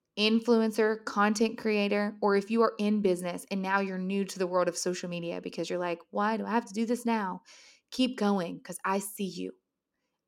influencer content creator or if you are in business and now you're new to the world of social media because you're like why do i have to do this now keep going because i see you